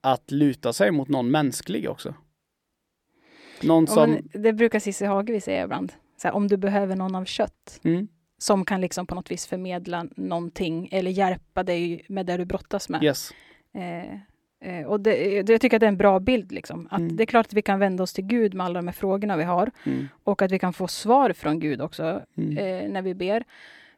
att luta sig mot någon mänsklig också. Någon som, oh, det brukar Cissi Hage vi säger ibland, så här, om du behöver någon av kött, mm. Som kan liksom på något vis förmedla någonting. eller hjälpa dig med det du brottas med. Yes. Eh, eh, och det, det, jag tycker att det är en bra bild. Liksom, att mm. Det är klart att vi kan vända oss till Gud med alla de här frågorna vi har. Mm. Och att vi kan få svar från Gud också mm. eh, när vi ber.